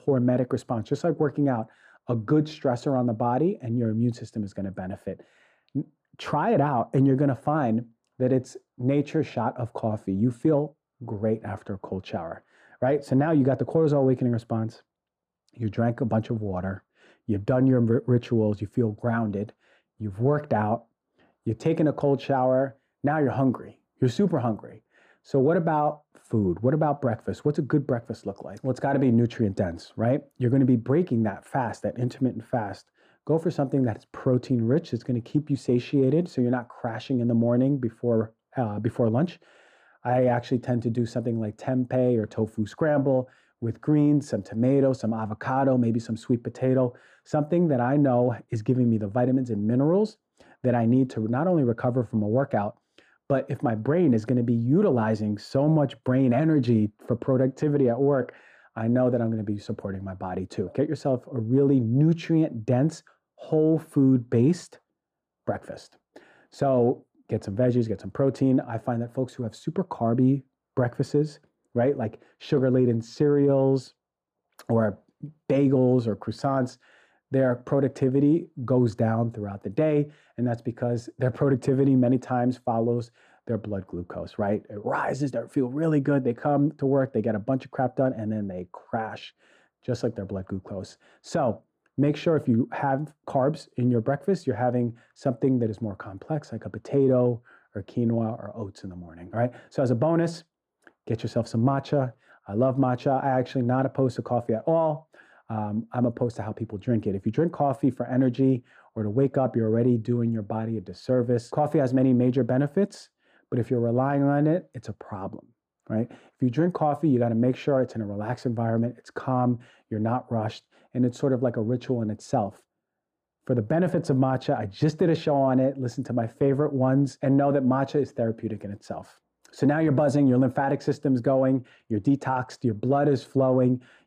response, just like working out a good stressor on the body, and your immune system is going to benefit. N- try it out and you're going to find that it's nature's shot of coffee. You feel great after a cold shower. Right. So now you got the cortisol awakening response. You drank a bunch of water. You've done your r- rituals. You feel grounded. You've worked out. You've taken a cold shower. Now you're hungry. You're super hungry. So, what about food? What about breakfast? What's a good breakfast look like? Well, it's gotta be nutrient dense, right? You're gonna be breaking that fast, that intermittent fast. Go for something that's protein rich. It's gonna keep you satiated so you're not crashing in the morning before, uh, before lunch. I actually tend to do something like tempeh or tofu scramble with greens, some tomato, some avocado, maybe some sweet potato, something that I know is giving me the vitamins and minerals that I need to not only recover from a workout. But if my brain is gonna be utilizing so much brain energy for productivity at work, I know that I'm gonna be supporting my body too. Get yourself a really nutrient dense, whole food based breakfast. So get some veggies, get some protein. I find that folks who have super carby breakfasts, right, like sugar laden cereals or bagels or croissants, their productivity goes down throughout the day. And that's because their productivity many times follows their blood glucose, right? It rises, they feel really good. They come to work, they get a bunch of crap done and then they crash just like their blood glucose. So make sure if you have carbs in your breakfast, you're having something that is more complex like a potato or quinoa or oats in the morning, right? So as a bonus, get yourself some matcha. I love matcha. I actually not opposed to coffee at all. Um, I'm opposed to how people drink it. If you drink coffee for energy or to wake up, you're already doing your body a disservice. Coffee has many major benefits, but if you're relying on it, it's a problem, right? If you drink coffee, you got to make sure it's in a relaxed environment, it's calm, you're not rushed, and it's sort of like a ritual in itself. For the benefits of matcha, I just did a show on it, listen to my favorite ones, and know that matcha is therapeutic in itself. So now you're buzzing, your lymphatic system's going, you're detoxed, your blood is flowing,